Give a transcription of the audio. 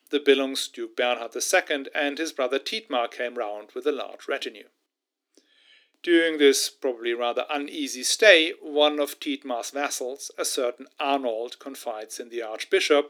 the Billungs Duke Bernhard II and his brother Tietmar came round with a large retinue. During this probably rather uneasy stay, one of Tietmar's vassals, a certain Arnold, confides in the Archbishop